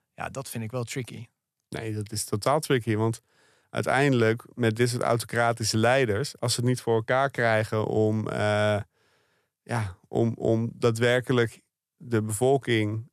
ja, dat vind ik wel tricky. Nee, dat is totaal tricky. Want uiteindelijk, met dit soort autocratische leiders. als ze het niet voor elkaar krijgen om. Uh, ja, om, om daadwerkelijk de bevolking.